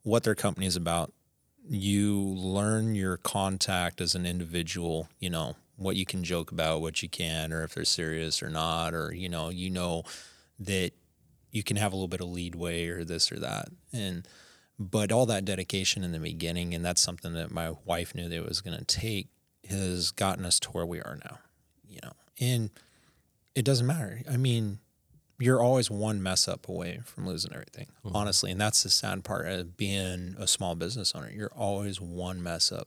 what their company is about. You learn your contact as an individual, you know, what you can joke about, what you can or if they're serious or not, or you know, you know that you can have a little bit of leadway or this or that. And but all that dedication in the beginning, and that's something that my wife knew that it was gonna take, has gotten us to where we are now, you know. And it doesn't matter. I mean, you're always one mess up away from losing everything, mm-hmm. honestly. And that's the sad part of being a small business owner. You're always one mess